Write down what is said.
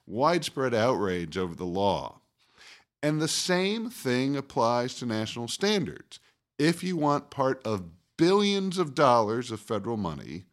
widespread outrage over the law. And the same thing applies to national standards. If you want part of billions of dollars of federal money